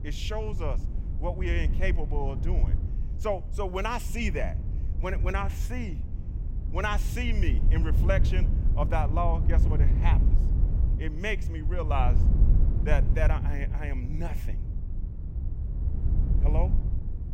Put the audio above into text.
it shows us what we are incapable of doing. So, so when i see that when, when, I see, when i see me in reflection of that law guess what it happens it makes me realize that, that I, I am nothing hello